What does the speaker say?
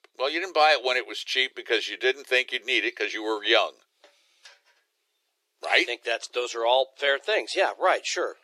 well you didn't buy it when it was cheap because you didn't think you'd need it because you were young right I think that's those are all fair things yeah right sure